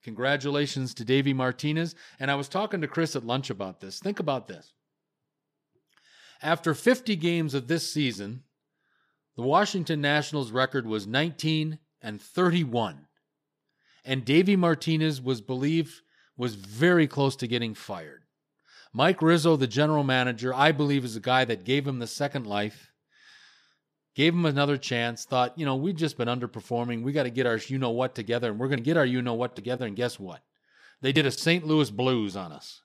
Congratulations to Davey Martinez, and I was talking to Chris at lunch about this. Think about this. After 50 games of this season, the Washington Nationals record was 19 and 31. And Davy Martinez was believed was very close to getting fired. Mike Rizzo, the general manager, I believe, is a guy that gave him the second life, gave him another chance. Thought, you know, we've just been underperforming. We got to get our, you know, what together, and we're going to get our, you know, what together. And guess what? They did a St. Louis Blues on us.